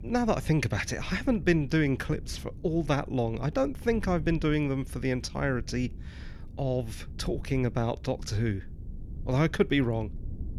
now that i think about it i haven't been doing clips for all that long i don't think i've been doing them for the entirety of talking about doctor who although i could be wrong